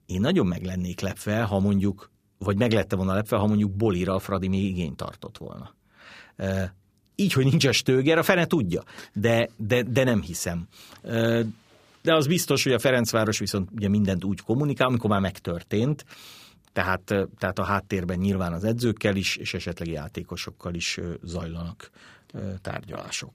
Én nagyon meg lennék lepve, ha mondjuk, vagy meg lettem volna lepve, ha mondjuk Bolira a Fradi még igényt tartott volna. Így, hogy nincs a stőger, a Ferenc tudja, de, de, de, nem hiszem. De az biztos, hogy a Ferencváros viszont ugye mindent úgy kommunikál, amikor már megtörtént, tehát, tehát a háttérben nyilván az edzőkkel is, és esetleg játékosokkal is zajlanak